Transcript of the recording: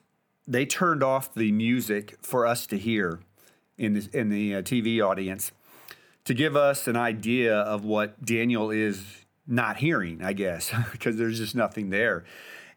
they turned off the music for us to hear in, this, in the uh, TV audience. To give us an idea of what Daniel is not hearing, I guess, because there's just nothing there.